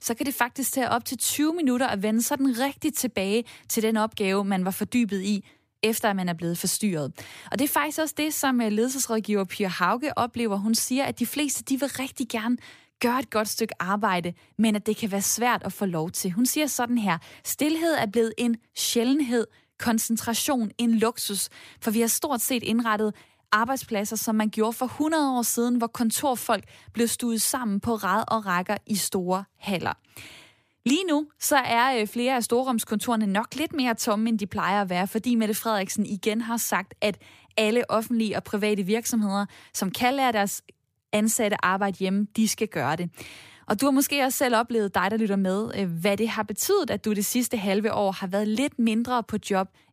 Så kan det faktisk tage op til 20 minutter at vende sådan rigtig tilbage til den opgave, man var fordybet i efter at man er blevet forstyrret. Og det er faktisk også det, som ledelsesrådgiver Pia Hauge oplever. Hun siger, at de fleste de vil rigtig gerne gøre et godt stykke arbejde, men at det kan være svært at få lov til. Hun siger sådan her, stillhed er blevet en sjældenhed, koncentration, en luksus. For vi har stort set indrettet arbejdspladser, som man gjorde for 100 år siden, hvor kontorfolk blev stuet sammen på rad og rækker i store haller. Lige nu så er flere af storrumskontorene nok lidt mere tomme, end de plejer at være, fordi Mette Frederiksen igen har sagt, at alle offentlige og private virksomheder, som kan lade deres ansatte arbejde hjemme, de skal gøre det. Og du har måske også selv oplevet, dig der lytter med, hvad det har betydet, at du det sidste halve år har været lidt mindre på job